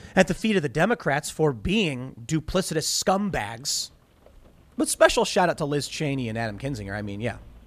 at the feet of the Democrats for being duplicitous scumbags. But special shout out to Liz Cheney and Adam Kinzinger. I mean, yeah